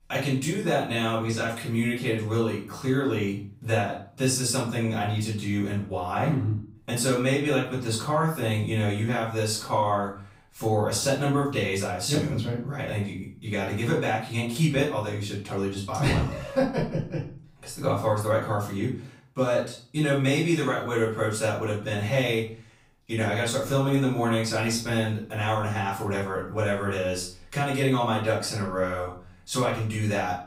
I can do that now because I've communicated really clearly that this is something I need to do and why. Mm-hmm. And so maybe like with this car thing, you know, you have this car for a set number of days, I assume. Yep, that's right. Right. And you you gotta give it back. You can't keep it, although you should totally just buy one. Because the golf bar is the right car for you. But, you know, maybe the right way to approach that would have been, hey, you know, I got to start filming in the morning. So I need to spend an hour and a half or whatever, whatever it is, kind of getting all my ducks in a row so I can do that